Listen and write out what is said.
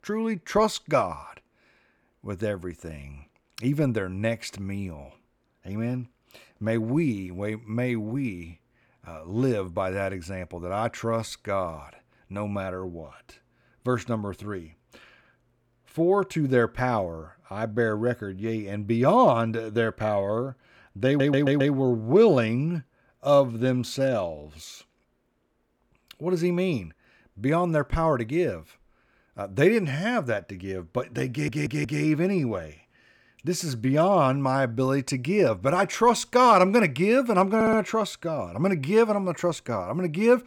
truly trust God with everything, even their next meal. Amen. May we, may we. Uh, live by that example that I trust God no matter what. Verse number three For to their power I bear record, yea, and beyond their power they were willing of themselves. What does he mean? Beyond their power to give. Uh, they didn't have that to give, but they gave anyway. This is beyond my ability to give, but I trust God. I'm going to give and I'm going to trust God. I'm going to give and I'm going to trust God. I'm going to give